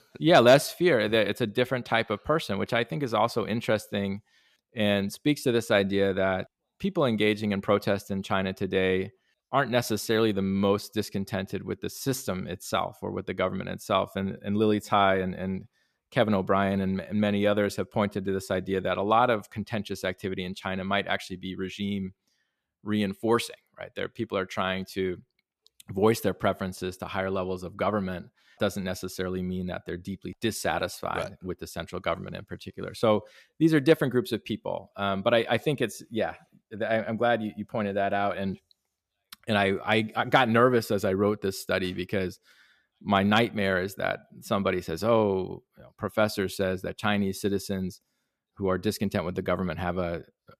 yeah less fear that it's a different type of person which i think is also interesting and speaks to this idea that people engaging in protest in china today aren't necessarily the most discontented with the system itself or with the government itself and, and lily tai and, and Kevin O'Brien and, and many others have pointed to this idea that a lot of contentious activity in China might actually be regime reinforcing, right? There, are people are trying to voice their preferences to higher levels of government. Doesn't necessarily mean that they're deeply dissatisfied right. with the central government in particular. So these are different groups of people. Um, but I, I think it's, yeah, th- I, I'm glad you, you pointed that out. And, and I, I, I got nervous as I wrote this study because. My nightmare is that somebody says, "Oh, you know, professor says that Chinese citizens who are discontent with the government have a, a